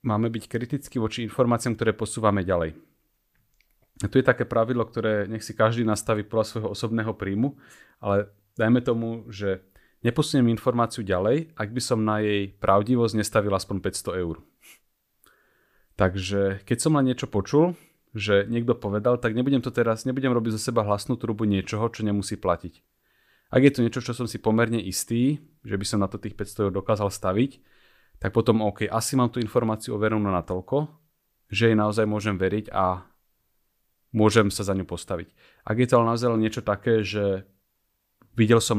máme byť kritický voči informáciám, ktoré posúvame ďalej. To tu je také pravidlo, ktoré nech si každý nastaví podľa svojho osobného príjmu, ale dajme tomu, že nepustím informáciu ďalej, ak by som na jej pravdivosť nestavil aspoň 500 eur. Takže keď som len niečo počul, že niekto povedal, tak nebudem to teraz, nebudem robiť za seba hlasnú trubu niečoho, čo nemusí platiť. Ak je to niečo, čo som si pomerne istý, že by som na to tých 500 eur dokázal staviť, tak potom OK, asi mám tú informáciu overenú na toľko, že jej naozaj môžem veriť a môžem sa za ňu postaviť. Ak je to ale naozaj len niečo také, že videl som